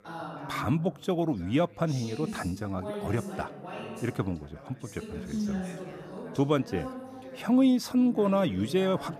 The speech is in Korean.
반복적으로 위협한 행위로 단정하기 어렵다 이렇게 본 거죠 헌법재판소에서. 음. 두 번째 형의 선고나 유죄